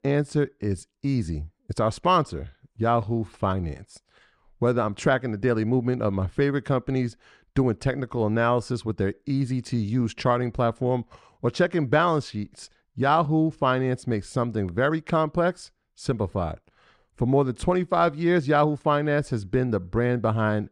answer is easy. It's our sponsor, Yahoo Finance. Whether I'm tracking the daily movement of my favorite companies, doing technical analysis with their easy to use charting platform, or checking balance sheets, Yahoo Finance makes something very complex, simplified. For more than 25 years, Yahoo Finance has been the brand behind